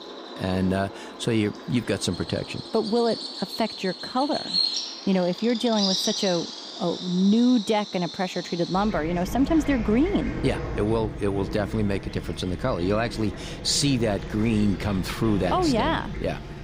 and uh, so you you've got some protection. But will it affect your color? You know, if you're dealing with such a a new deck and a pressure-treated lumber, you know, sometimes they're green. Yeah, it will. It will definitely make a difference in the color. You'll actually see that green come through that. Oh stain. yeah. Yeah.